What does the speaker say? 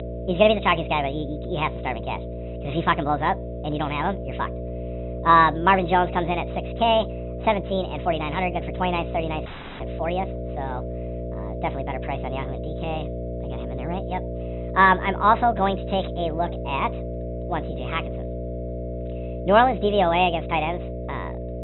He's going to be the chalkiest guy, but you, you you have to start him in cash. Because if he fucking blows up and you don't have him, you're fucked. Uh, Marvin Jones comes in at 6K, 17, and 4,900. Good for 29th, 39th, and 40th. So. Uh, definitely better priced on Yahoo and DK. I got him in there, right? Yep. Um, I'm also going to take a look at one TJ Hawkinson. New Orleans DVOA against tight ends uh,